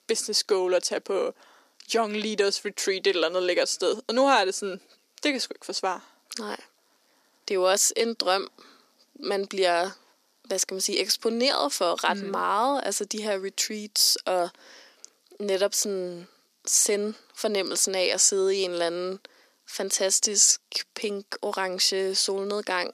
business goal at tage på young leaders retreat et eller andet lækkert sted. Og nu har jeg det sådan, det kan jeg sgu ikke forsvare. Nej. Det er jo også en drøm, man bliver, hvad skal man sige, eksponeret for ret mm. meget. Altså de her retreats og netop sådan sin fornemmelsen af at sidde i en eller anden fantastisk pink-orange solnedgang